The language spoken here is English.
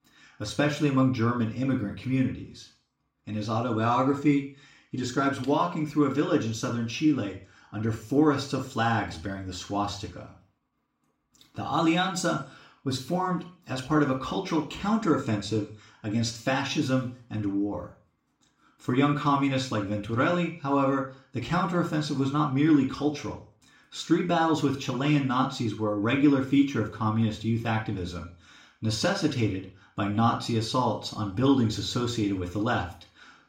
especially among German immigrant communities. In his autobiography, he describes walking through a village in southern Chile under forests of flags bearing the swastika. The Alianza. Was formed as part of a cultural counteroffensive against fascism and war. For young communists like Venturelli, however, the counteroffensive was not merely cultural. Street battles with Chilean Nazis were a regular feature of communist youth activism, necessitated by Nazi assaults on buildings associated with the left,